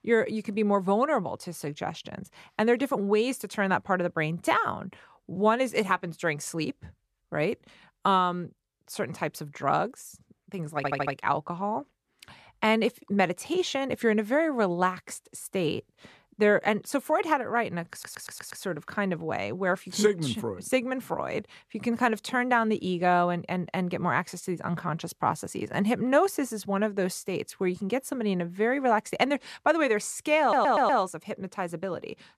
you're you can be more vulnerable to suggestions. And there are different ways to turn that part of the brain down. One is it happens during sleep, right? Um, certain types of drugs, things like alcohol. And if meditation, if you're in a very relaxed state. There and so Freud had it right in a sort of kind of way where if you Sigmund, can, Freud. Sigmund Freud, if you can kind of turn down the ego and, and and get more access to these unconscious processes and hypnosis is one of those states where you can get somebody in a very relaxed state. and there by the way there are scales of hypnotizability